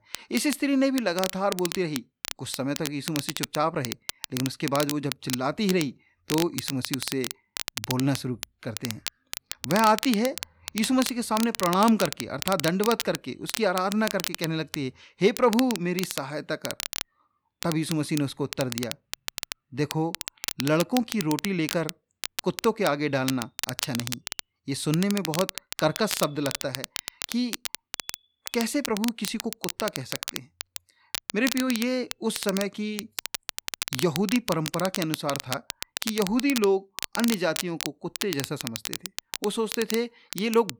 इस स्त्री ने भी लगातार बोलती रही कुछ समय तक यीशु मसीह चुपचाप रहे लेकिन उसके बाद वो जब चिल्लाती ही रही तो यीशु मसीह उससे बोलना शुरू करते हैं वह आती है यीशु मसीह के सामने प्रणाम करके अर्थात दंडवत करके उसकी आराधना करके कहने लगती है हे hey, प्रभु मेरी सहायता कर तब यीशु मसीह ने उसको उत्तर दिया देखो लड़कों की रोटी लेकर कुत्तों के आगे डालना अच्छा नहीं ये सुनने में बहुत कर्कश शब्द लगता है कि कैसे प्रभु किसी को कुत्ता कह सकते हैं मेरे पियो ये उस समय की यहूदी परंपरा के अनुसार था कि यहूदी लोग अन्य जातियों को कुत्ते जैसा समझते थे वो सोचते थे ये लोग